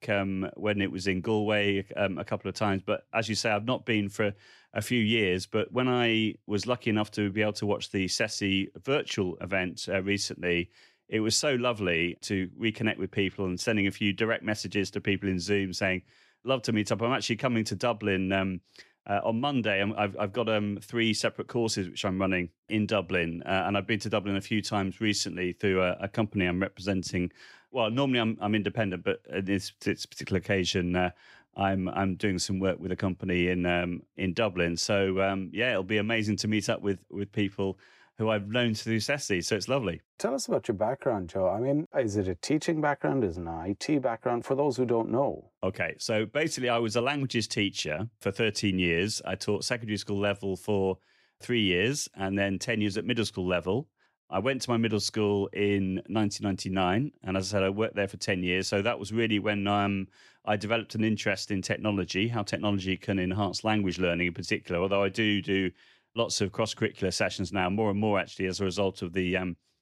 um, when it was in Galway um, a couple of times. But as you say, I've not been for a few years. But when I was lucky enough to be able to watch the SESI virtual event uh, recently, it was so lovely to reconnect with people and sending a few direct messages to people in Zoom saying, Love to meet up i'm actually coming to dublin um uh, on monday I've, I've got um three separate courses which i'm running in dublin uh, and i've been to dublin a few times recently through a, a company i'm representing well normally i'm, I'm independent but at this, this particular occasion uh, i'm i'm doing some work with a company in um in dublin so um yeah it'll be amazing to meet up with with people who I've known through Sesi, so it's lovely. Tell us about your background, Joe. I mean, is it a teaching background, is it an IT background? For those who don't know. Okay, so basically, I was a languages teacher for thirteen years. I taught secondary school level for three years, and then ten years at middle school level. I went to my middle school in nineteen ninety nine, and as I said, I worked there for ten years. So that was really when um, I developed an interest in technology, how technology can enhance language learning, in particular. Although I do do lots of cross curricular sessions now more and more actually as a result of the um,